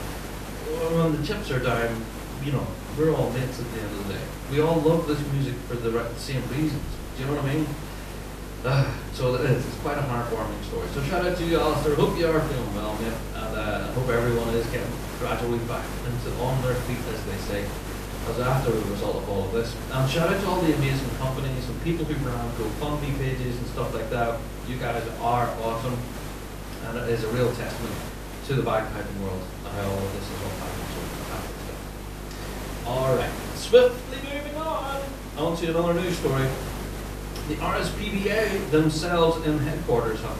when the chips are down. You know, we're all mates at the end of the day. We all love this music for the re- the same reasons. Do you know what I mean? Uh, so that is, it's quite a heartwarming story. So shout out to you, Alistair. Hope you are feeling well, mate. And I uh, and hope everyone is getting gradually back into, on their feet, as they say, as after the result of all of this. And shout out to all the amazing companies and people who've ran GoFundMe pages and stuff like that. You guys are awesome. And it is a real testament to the bagpiping world, how all of this has all happened. So fantastic stuff. All right. Swiftly moving on, on to another news story. The RSPBA themselves in headquarters have